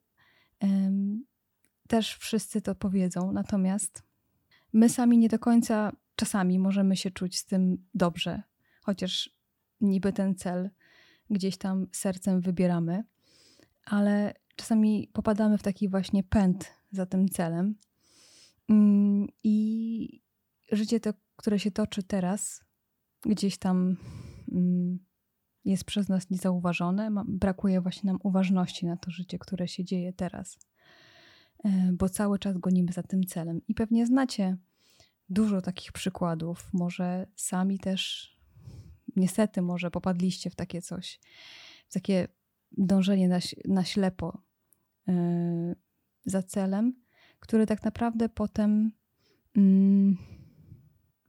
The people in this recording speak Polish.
też wszyscy to powiedzą. Natomiast my sami nie do końca czasami możemy się czuć z tym dobrze. Chociaż niby ten cel gdzieś tam sercem wybieramy, ale czasami popadamy w taki właśnie pęd za tym celem, i życie to. Które się toczy teraz, gdzieś tam jest przez nas niezauważone, brakuje właśnie nam uważności na to życie, które się dzieje teraz, bo cały czas gonimy za tym celem. I pewnie znacie dużo takich przykładów, może sami też, niestety, może popadliście w takie coś, w takie dążenie na ślepo za celem, który tak naprawdę potem. Mm,